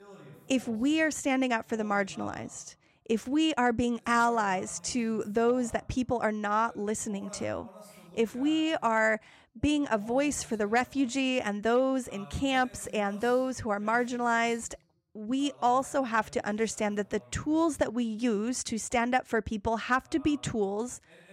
If we are standing up for the marginalized, if we are being allies to those that people are not listening to, if we are being a voice for the refugee and those in camps and those who are marginalized. We also have to understand that the tools that we use to stand up for people have to be tools